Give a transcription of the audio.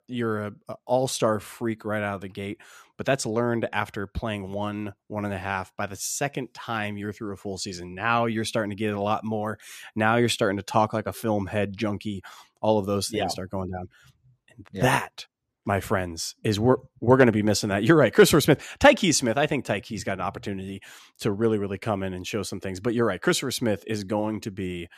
you're a, a all-star freak right out of the gate, but that's learned after playing one, one and a half. By the second time you're through a full season, now you're starting to get a lot more. Now you're starting to talk like a film head junkie. All of those things yeah. start going down. And yeah. that, my friends, is we're we're gonna be missing that. You're right, Christopher Smith, Tykey Smith. I think Tyke's got an opportunity to really, really come in and show some things. But you're right, Christopher Smith is going to be